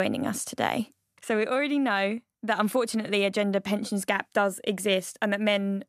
us today. So, we already know that unfortunately a gender pensions gap does exist and that men